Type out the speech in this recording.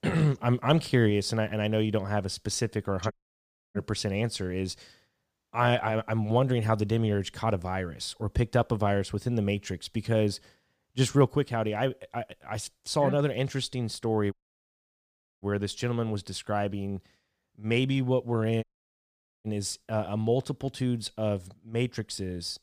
I'm I'm curious, and I and I know you don't have a specific or 100% sure. answer, is I, I, I'm wondering how the demiurge caught a virus or picked up a virus within the matrix. Because, just real quick, Howdy, I I, I saw yeah. another interesting story where this gentleman was describing maybe what we're in is a, a multitudes of matrixes.